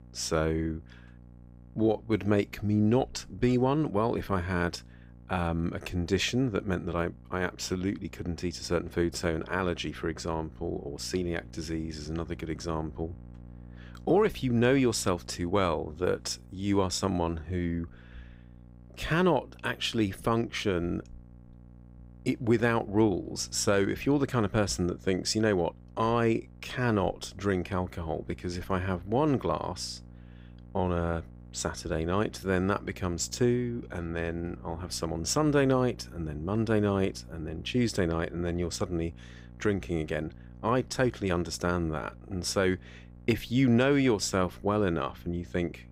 so what would make me not be one? well, if i had um, a condition that meant that I, I absolutely couldn't eat a certain food, so an allergy, for example, or celiac disease is another good example, or if you know yourself too well that you are someone who cannot actually function. It, without rules. So, if you're the kind of person that thinks, you know what, I cannot drink alcohol because if I have one glass on a Saturday night, then that becomes two, and then I'll have some on Sunday night, and then Monday night, and then Tuesday night, and then you're suddenly drinking again. I totally understand that. And so, if you know yourself well enough and you think,